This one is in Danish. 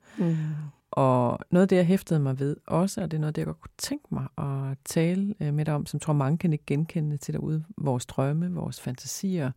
Og noget af det, jeg hæftede mig ved også, og det er noget af det, jeg godt kunne tænke mig at tale med dig om, som tror mange kan ikke genkende til derude. Vores drømme, vores fantasier,